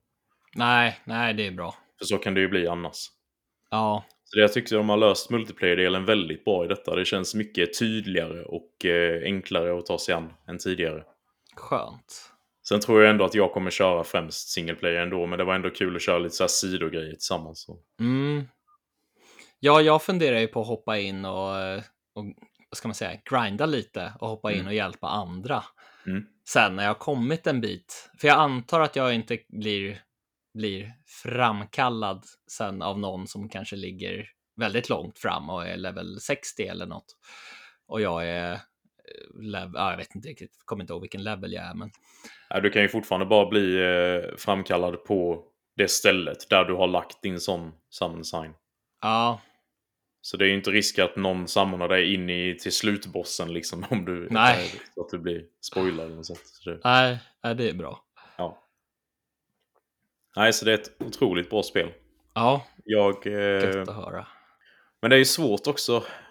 Nej, nej, det är bra. För så kan det ju bli annars. Ja. Så det jag tyckte de har löst multiplayer delen väldigt bra i detta. Det känns mycket tydligare och enklare att ta sig an än tidigare. Skönt. Sen tror jag ändå att jag kommer köra främst singleplayer ändå, men det var ändå kul att köra lite så här sidogrejer tillsammans. Och... Mm. Ja, jag funderar ju på att hoppa in och, och vad ska man säga, grinda lite och hoppa mm. in och hjälpa andra. Mm. Sen när jag kommit en bit, för jag antar att jag inte blir blir framkallad sen av någon som kanske ligger väldigt långt fram och är level 60 eller något. Och jag är, lev- jag vet inte riktigt, kommer inte ihåg vilken level jag är men. Ja, du kan ju fortfarande bara bli framkallad på det stället där du har lagt din Summon sign Ja. Så det är ju inte risk att någon summerar dig in i till slutbossen liksom om du, Nej. Så att du blir spoilad eller Nej, det är bra. Nej, så det är ett otroligt bra spel. Ja, gött eh, att höra. Men det är ju svårt också